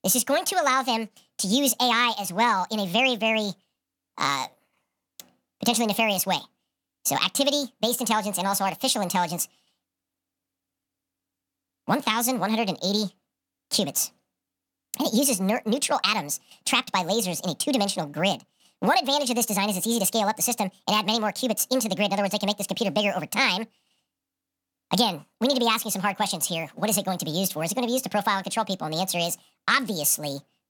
This is going to allow them to use AI as well in a very, very uh, potentially nefarious way. So, activity based intelligence and also artificial intelligence. 1,180 qubits. And it uses ner- neutral atoms trapped by lasers in a two dimensional grid. One advantage of this design is it's easy to scale up the system and add many more qubits into the grid. In other words, they can make this computer bigger over time. Again, we need to be asking some hard questions here. What is it going to be used for? Is it going to be used to profile and control people? And the answer is obviously,